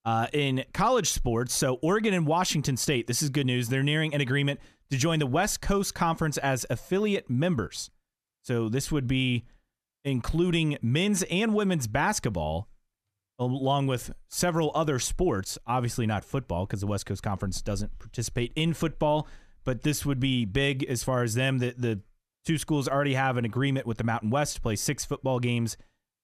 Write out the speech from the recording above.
in college sports, so Oregon and Washington State. This is good news. They're nearing an agreement to join the West Coast Conference as affiliate members. So this would be including men's and women's basketball. Along with several other sports, obviously not football because the West Coast Conference doesn't participate in football. But this would be big as far as them that the two schools already have an agreement with the Mountain West to play six football games